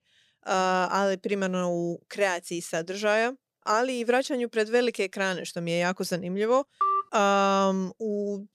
ali primarno u kreaciji sadržaja, ali i vraćanju pred velike ekrane, što mi je jako zanimljivo. Um, u